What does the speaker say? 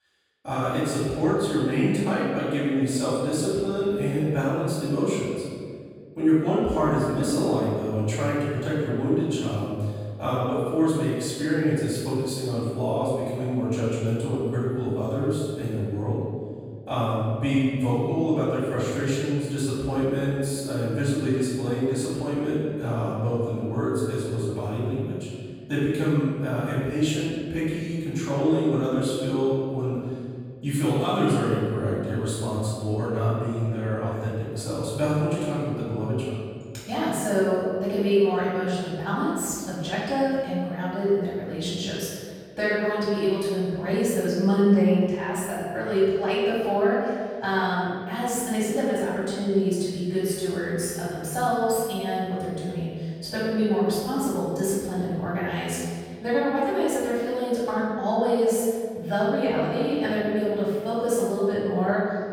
uh, it supports your main type by giving you self-discipline and balanced emotions when your one part is misaligned, though, in trying to protect your wounded child, uh, what fours may experience is focusing on flaws, becoming more judgmental and critical of others and their world. Um, be vocal about their frustrations, disappointments, and uh, visibly displaying disappointment, uh, both in the words as well as their body language. They become uh, impatient, picky, controlling when others feel when. You feel others are incorrect, irresponsible, or not being their authentic selves. Beth, why don't you talk about the beloved child? Yeah, so they can be more emotionally balanced, objective, and grounded in their relationships. They're going to be able to embrace those mundane tasks that really plight the four. Um, as and they see them as opportunities to be good stewards of themselves and what they're doing so they're going to be more responsible disciplined and organized and they're going to recognize that their feelings aren't always the reality and they're going to be able to focus a little bit more